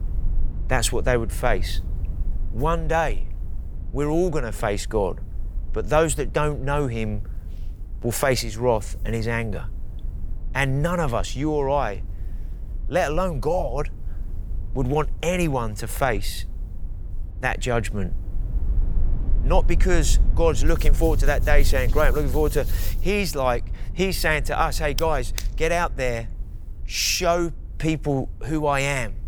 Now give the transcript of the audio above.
that's what they would face one day we're all going to face god but those that don't know him Will face his wrath and his anger. And none of us, you or I, let alone God, would want anyone to face that judgment. Not because God's looking forward to that day saying, Great, I'm looking forward to He's like, He's saying to us, hey guys, get out there, show people who I am,